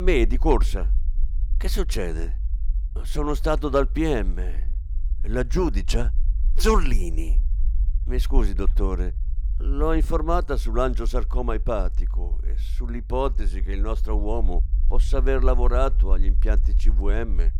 me di corsa. Che succede? Sono stato dal PM. La giudice Zurlini. Mi scusi, dottore. L'ho informata sull'angiosarcoma epatico e sull'ipotesi che il nostro uomo possa aver lavorato agli impianti CVM